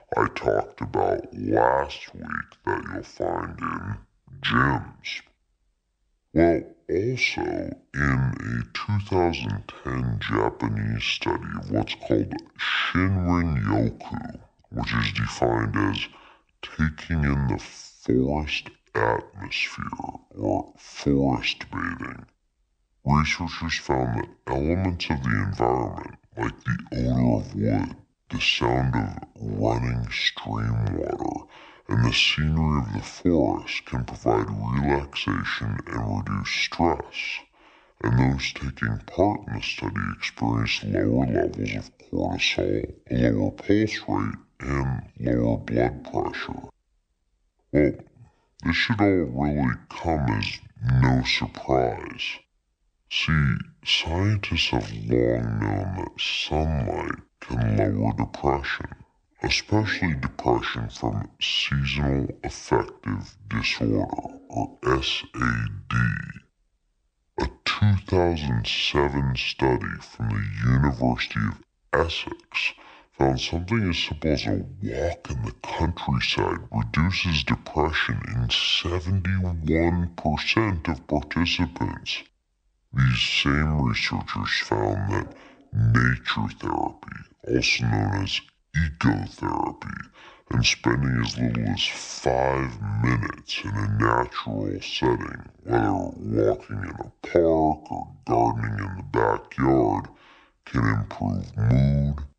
I talked about last week that you'll find in gyms. Well, also, in a 2010 Japanese study of what's called Shinrin Yoku, which is defined as taking in the forest atmosphere or forest bathing. Researchers found that elements of the environment, like the odor of wood, the sound of running stream water, and the scenery of the forest, can provide relaxation and reduce stress. And those taking part in the study experienced lower levels of cortisol, a lower pulse rate, and lower blood pressure. Well, this should all really come as no surprise. See, scientists have long known that sunlight can lower depression, especially depression from seasonal affective disorder, or SAD. A 2007 study from the University of Essex found something as simple as a walk in the countryside reduces depression in 71% of participants. These same researchers found that nature therapy, also known as ecotherapy, and spending as little as five minutes in a natural setting, whether walking in a park or gardening in the backyard, can improve mood,